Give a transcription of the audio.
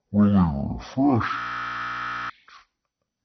really refreshing. Just